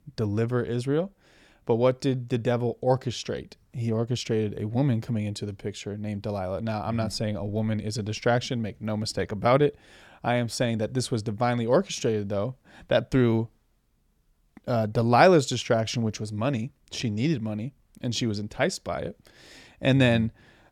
deliver Israel. But what did the devil orchestrate? He orchestrated a woman coming into the picture named Delilah. Now, I'm mm-hmm. not saying a woman is a distraction. Make no mistake about it. I am saying that this was divinely orchestrated, though, that through uh, Delilah's distraction, which was money, she needed money and she was enticed by it. And then. Mm-hmm.